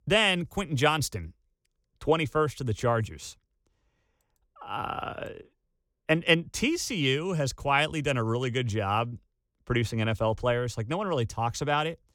Then, Quentin Johnston, 21st to the Chargers. Uh... And, and TCU has quietly done a really good job producing NFL players. Like, no one really talks about it,